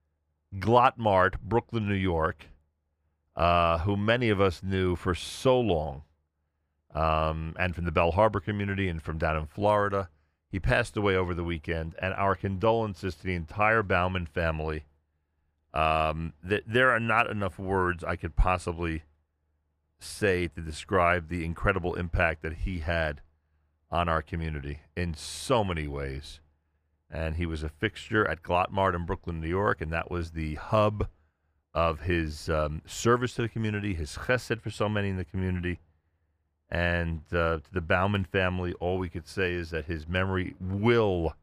Glottmart, Brooklyn, New York, uh, who many of us knew for so long. Um, and from the Bell Harbor community, and from down in Florida, he passed away over the weekend. And our condolences to the entire Bauman family. Um, th- there are not enough words I could possibly say to describe the incredible impact that he had on our community in so many ways. And he was a fixture at Glotmart in Brooklyn, New York, and that was the hub of his um, service to the community. His chesed for so many in the community and uh, to the bauman family all we could say is that his memory will